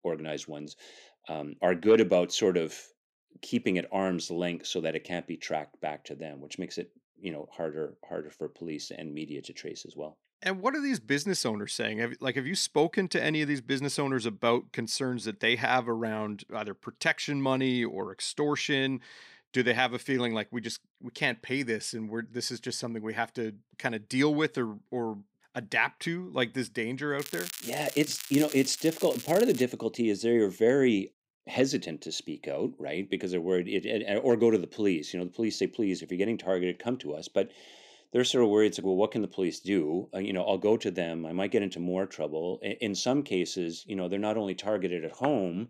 organized ones um, are good about sort of keeping at arm's length so that it can't be tracked back to them which makes it you know harder harder for police and media to trace as well. And what are these business owners saying? Have, like have you spoken to any of these business owners about concerns that they have around either protection money or extortion? Do they have a feeling like we just we can't pay this and we're this is just something we have to kind of deal with or or adapt to like this danger out there? Yeah, it's you know, it's difficult. Part of the difficulty is they are very hesitant to speak out, right? Because they're worried it, or go to the police. You know, the police say please if you're getting targeted come to us, but they're sort of worried. it's Like, well, what can the police do? Uh, you know, I'll go to them. I might get into more trouble. In some cases, you know, they're not only targeted at home,